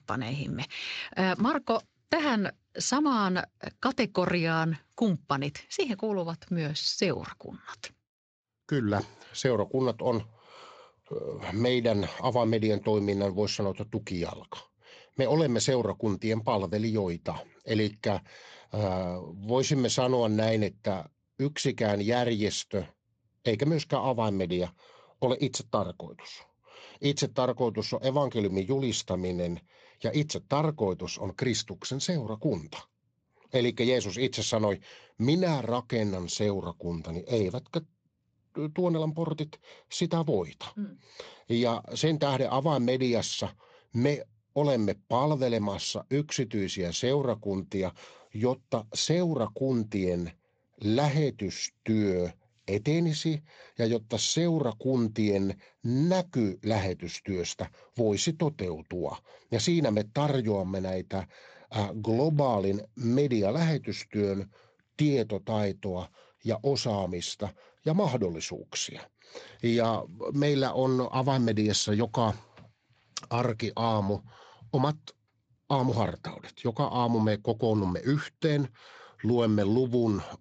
Marko, tähän samaan kategoriaan kumppanit, siihen kuuluvat myös seurakunnat. Kyllä, seurakunnat on meidän avamedian toiminnan, voisi sanoa, tukijalka. Me olemme seurakuntien palvelijoita, eli äh, voisimme sanoa näin, että yksikään järjestö, eikä myöskään avainmedia, ole itse tarkoitus. Itse tarkoitus on evankeliumin julistaminen, ja itse tarkoitus on Kristuksen seurakunta. Eli Jeesus itse sanoi, minä rakennan seurakuntani, eivätkä tuonelan portit sitä voita. Mm. Ja sen tähden avainmediassa me Olemme palvelemassa yksityisiä seurakuntia, jotta seurakuntien lähetystyö etenisi ja jotta seurakuntien näky lähetystyöstä voisi toteutua. Ja siinä me tarjoamme näitä globaalin medialähetystyön tietotaitoa ja osaamista ja mahdollisuuksia. Ja meillä on avaimediassa joka arki aamu, omat aamuhartaudet. Joka aamu me kokoonnumme yhteen, luemme luvun